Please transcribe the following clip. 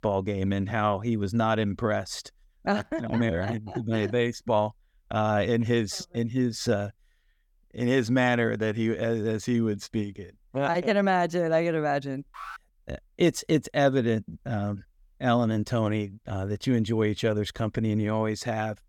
game and how he was not impressed. uh, no baseball, uh, in his in his uh in his manner that he as, as he would speak it. I can imagine. I can imagine. It's it's evident, um, Ellen and Tony, uh, that you enjoy each other's company and you always have.